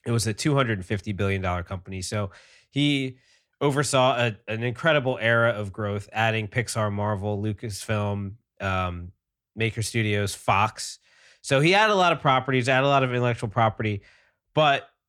it was a two hundred and fifty billion dollar company. So he. Oversaw a, an incredible era of growth, adding Pixar, Marvel, Lucasfilm, um, Maker Studios, Fox. So he had a lot of properties, had a lot of intellectual property. But